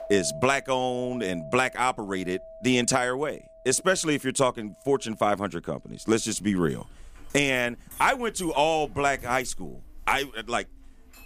is black owned and black operated the entire way especially if you're talking Fortune 500 companies let's just be real and I went to all black high school I like